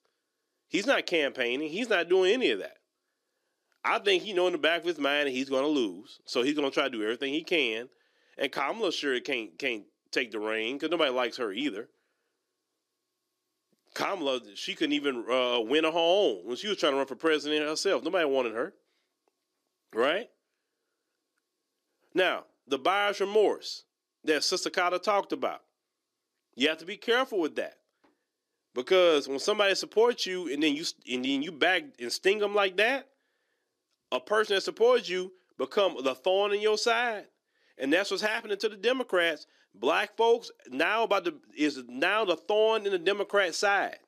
He's not campaigning. He's not doing any of that. I think he know in the back of his mind that he's going to lose, so he's going to try to do everything he can. And Kamala sure can't can't take the reign because nobody likes her either. Kamala, she couldn't even uh, win her home when she was trying to run for president herself. Nobody wanted her, right? Now the buyer's remorse that Sister Kata talked about—you have to be careful with that, because when somebody supports you and then you and then you back and sting them like that, a person that supports you become the thorn in your side, and that's what's happening to the Democrats black folks now about the is now the thorn in the democrat side